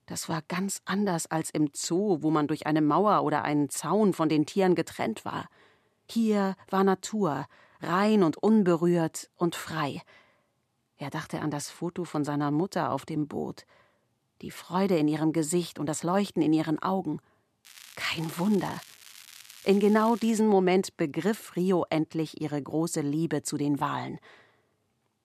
Das war ganz anders als im Zoo, wo man durch eine Mauer oder einen Zaun von den Tieren getrennt war. Hier war Natur, rein und unberührt und frei. Er dachte an das Foto von seiner Mutter auf dem Boot, die Freude in ihrem Gesicht und das Leuchten in ihren Augen. Kein Wunder. In genau diesem Moment begriff Rio endlich ihre große Liebe zu den Walen.